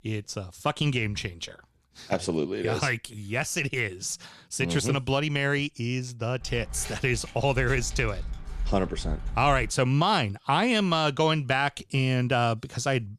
It's a fucking game changer. Absolutely, and, it yeah, is. like yes, it is. Citrus mm-hmm. and a Bloody Mary is the tits. That is all there is to it." 100%. All right. So, mine, I am uh, going back and uh, because I had